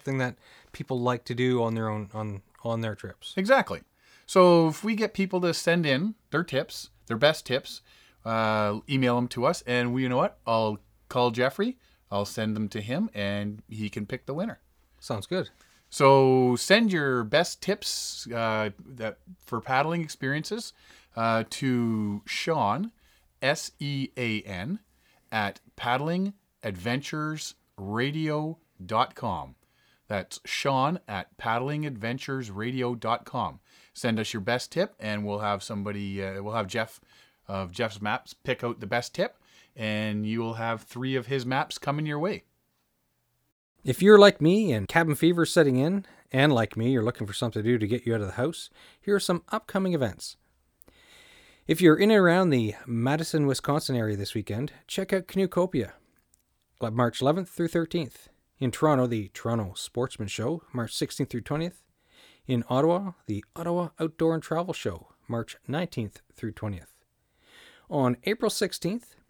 that people like to do on their own on on their trips exactly so if we get people to send in their tips their best tips uh, email them to us and we, you know what, I'll call Jeffrey, I'll send them to him and he can pick the winner. Sounds good. So send your best tips, uh, that for paddling experiences, uh, to Sean, S E A N at paddling adventures, That's Sean at paddling adventures, Send us your best tip and we'll have somebody, uh, we'll have Jeff. Of Jeff's maps, pick out the best tip, and you will have three of his maps coming your way. If you're like me and cabin fever is setting in, and like me, you're looking for something to do to get you out of the house, here are some upcoming events. If you're in and around the Madison, Wisconsin area this weekend, check out Canoe March 11th through 13th. In Toronto, the Toronto Sportsman Show, March 16th through 20th. In Ottawa, the Ottawa Outdoor and Travel Show, March 19th through 20th. On April 16th